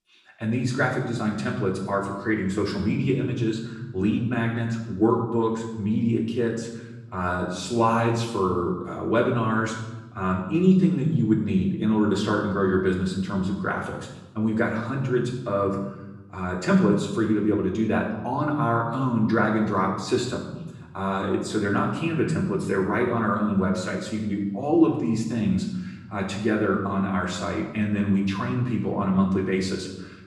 And these graphic design templates are for creating social media images, lead magnets, workbooks, media kits, uh, slides for uh, webinars, um, anything that you would need in order to start and grow your business in terms of graphics. And we've got hundreds of uh, templates for you to be able to do that on our own drag and drop system. Uh, so, they're not Canva templates. They're right on our own website. So, you can do all of these things uh, together on our site. And then we train people on a monthly basis,